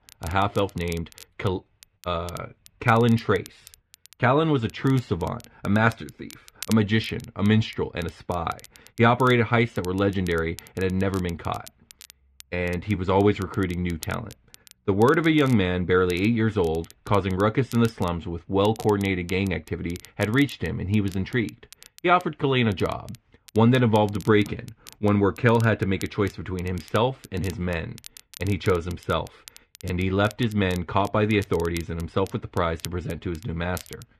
a half-elf named. Kel- uh, Callan Trace. Callan was a true savant, a master thief, a magician, a minstrel, and a spy. He operated heists that were legendary and had never been caught, and he was always recruiting new talent. The word of a young man, barely eight years old, causing ruckus in the slums with well-coordinated gang activity had reached him, and he was intrigued. He offered Kaleen a job, one that involved a break-in, one where Kel had to make a choice between himself and his men, and he chose himself. And he left his men caught by the authorities, and himself with the prize to present to his new master.